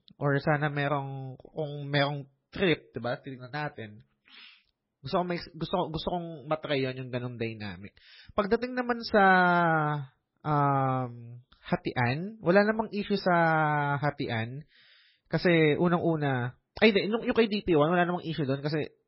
or sana merong kung merong trip, 'di ba? Tingnan natin. Gusto ko gusto gusto kong yung ganung dynamic. Pagdating naman sa um, hatian, wala namang issue sa hatian kasi unang-una ay hindi yung, yung kay DP1 wala namang issue doon kasi